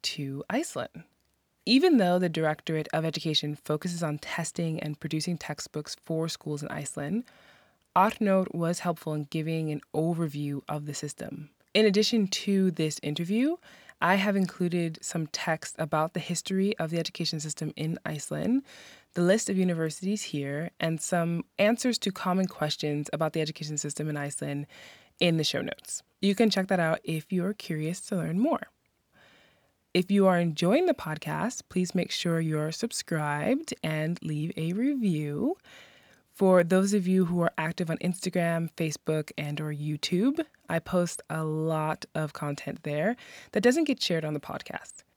to Iceland. Even though the Directorate of Education focuses on testing and producing textbooks for schools in Iceland, Autonote was helpful in giving an overview of the system. In addition to this interview, I have included some text about the history of the education system in Iceland, the list of universities here, and some answers to common questions about the education system in Iceland in the show notes. You can check that out if you're curious to learn more. If you are enjoying the podcast, please make sure you're subscribed and leave a review. For those of you who are active on Instagram, Facebook, and/or YouTube, I post a lot of content there that doesn't get shared on the podcast.